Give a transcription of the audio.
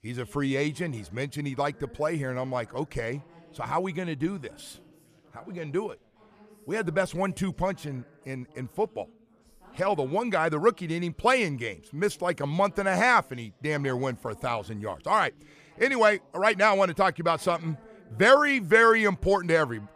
he's a free agent he's mentioned he'd like to play here and i'm like okay so how are we going to do this how are we going to do it we had the best one-two punch in, in, in football hell the one guy the rookie didn't even play in games missed like a month and a half and he damn near went for a thousand yards all right anyway right now i want to talk to you about something very very important to every